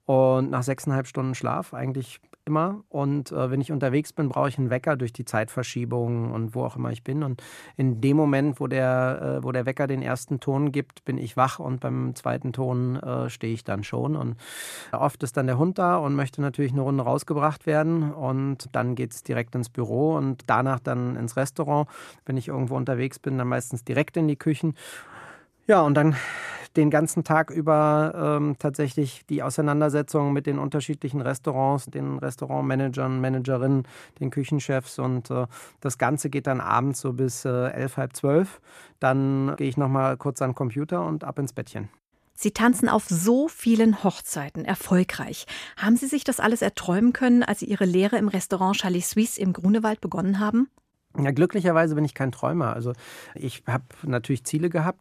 und nach sechseinhalb Stunden Schlaf eigentlich immer und äh, wenn ich unterwegs bin, brauche ich einen Wecker durch die Zeitverschiebung und wo auch immer ich bin. Und in dem Moment, wo der, äh, wo der Wecker den ersten Ton gibt, bin ich wach und beim zweiten Ton äh, stehe ich dann schon. Und äh, oft ist dann der Hund da und möchte natürlich eine Runde rausgebracht werden und dann geht es direkt ins Büro und danach dann ins Restaurant. Wenn ich irgendwo unterwegs bin, dann meistens direkt in die Küche. Ja, und dann... Den ganzen Tag über ähm, tatsächlich die Auseinandersetzung mit den unterschiedlichen Restaurants, den Restaurantmanagern, Managerinnen, den Küchenchefs und äh, das Ganze geht dann abends so bis äh, elf, halb zwölf. Dann gehe ich nochmal kurz an den Computer und ab ins Bettchen. Sie tanzen auf so vielen Hochzeiten erfolgreich. Haben Sie sich das alles erträumen können, als Sie Ihre Lehre im Restaurant Charlie Suisse im Grunewald begonnen haben? Ja, glücklicherweise bin ich kein Träumer. Also ich habe natürlich Ziele